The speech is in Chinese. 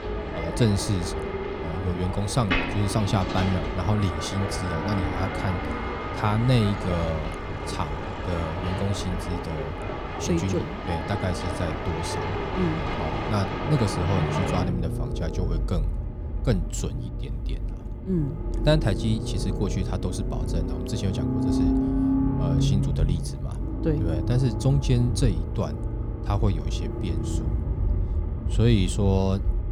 呃正式呃有员工上就是上下班了，然后领薪资了，那你还要看它那一个厂的员工薪资的平均，对，大概是在多少？嗯，好、哦，那那个时候你去抓那边的房价就会更更准一点点啦。嗯，但台积其实过去它都是保证的，我们之前有讲过，这是呃新竹的例子嘛，对对。但是中间这一段它会有一些变数，所以说